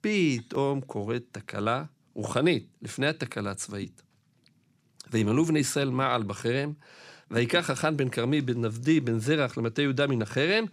פתאום קורית תקלה רוחנית, לפני התקלה הצבאית. וימנו בני ישראל מעל בחרם, ויקח אחן בן כרמי, בן נבדי, בן זרח, למטה יהודה מן החרם,